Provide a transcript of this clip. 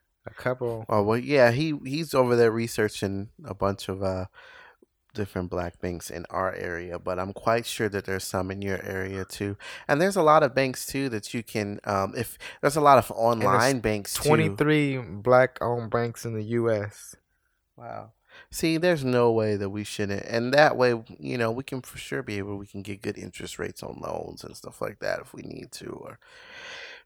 a couple. Oh well, yeah, he, he's over there researching a bunch of uh different black banks in our area, but I'm quite sure that there's some in your area too. And there's a lot of banks too that you can um if there's a lot of online and banks Twenty three black owned banks in the US. Wow. See, there's no way that we shouldn't and that way, you know, we can for sure be able we can get good interest rates on loans and stuff like that if we need to or